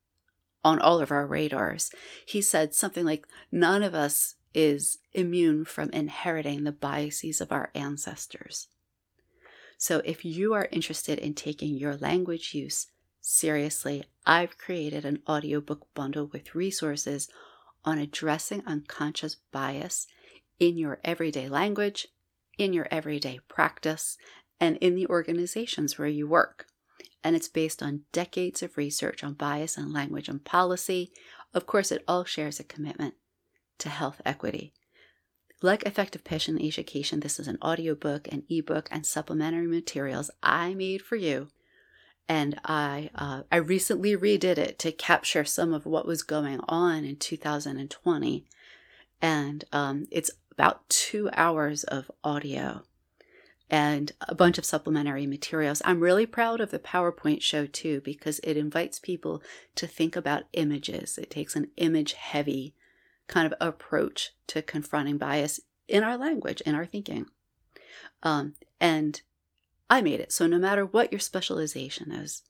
on all of our radars. He said something like, "None of us is immune from inheriting the biases of our ancestors." So, if you are interested in taking your language use seriously, I've created an audiobook bundle with resources on addressing unconscious bias in your everyday language, in your everyday practice, and in the organizations where you work. And it's based on decades of research on bias and language and policy. Of course, it all shares a commitment to health equity. Like Effective Patient Education, this is an audiobook, an ebook, and supplementary materials I made for you. And I, uh, I recently redid it to capture some of what was going on in 2020. And um, it's about two hours of audio. And a bunch of supplementary materials. I'm really proud of the PowerPoint show too, because it invites people to think about images. It takes an image heavy kind of approach to confronting bias in our language, in our thinking. Um, and I made it. So no matter what your specialization is,